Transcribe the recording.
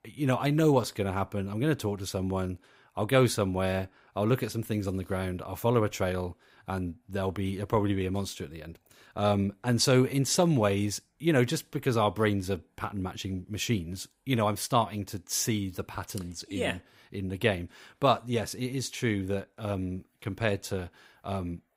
you know i know what's going to happen i'm going to talk to someone i'll go somewhere i'll look at some things on the ground i'll follow a trail and there'll be there'll probably be a monster at the end um, and so in some ways you know just because our brains are pattern matching machines you know i'm starting to see the patterns in yeah. in the game but yes it is true that um compared to um